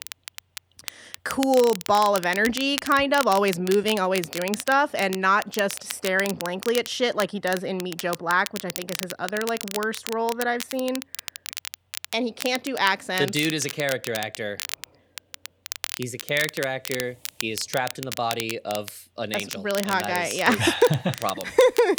cool ball of energy kind of always moving always doing stuff and not just staring blankly at shit like he does in Meet Joe Black which I think is his other like worst role that I've seen and he can't do accents The dude is a character actor. He's a character actor. He is trapped in the body of an That's angel. a really hot guy, problem. yeah. Problem.